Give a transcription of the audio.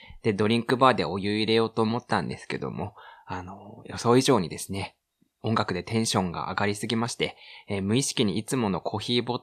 、で、ドリンクバーでお湯入れようと思ったんですけども、あの、予想以上にですね、音楽でテンションが上がりすぎまして、えー、無意識にいつものコーヒーボ